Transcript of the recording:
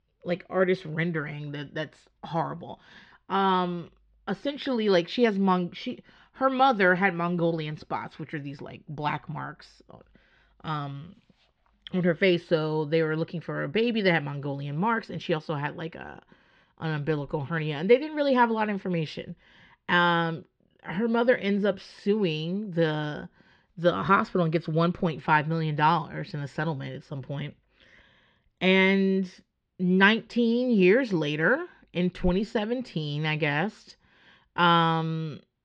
like artist rendering that that's horrible. Um essentially like she has mong she her mother had Mongolian spots, which are these like black marks um on her face. So they were looking for a baby that had Mongolian marks and she also had like a an umbilical hernia and they didn't really have a lot of information. Um her mother ends up suing the the hospital and gets one point five million dollars in a settlement at some point. And nineteen years later, in 2017, I guess, um 2017,